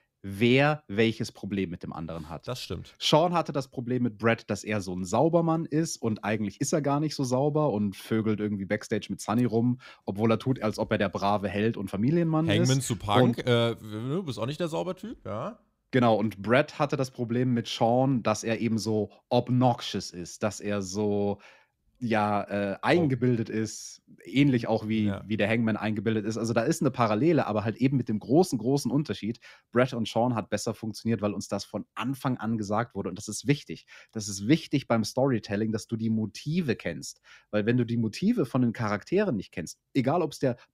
wer welches Problem mit dem anderen hat. Das stimmt. Sean hatte das Problem mit Brett, dass er so ein Saubermann ist und eigentlich ist er gar nicht so sauber und vögelt irgendwie Backstage mit Sunny rum, obwohl er tut, als ob er der brave Held und Familienmann Hangman ist. zu Punk. Und, äh, du bist auch nicht der sauber Typ. Ja. Genau, und Brett hatte das Problem mit Sean, dass er eben so obnoxious ist, dass er so. Ja, äh, oh. eingebildet ist, ähnlich auch wie, ja. wie der Hangman eingebildet ist. Also, da ist eine Parallele, aber halt eben mit dem großen, großen Unterschied. Brett und Sean hat besser funktioniert, weil uns das von Anfang an gesagt wurde. Und das ist wichtig. Das ist wichtig beim Storytelling, dass du die Motive kennst. Weil, wenn du die Motive von den Charakteren nicht kennst, egal ob es der